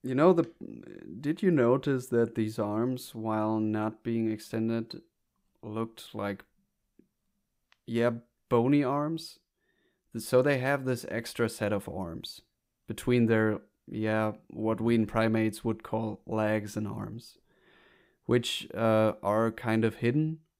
uh, you know the did you notice that these arms while not being extended looked like yeah bony arms so they have this extra set of arms between their yeah what we in primates would call legs and arms which uh, are kind of hidden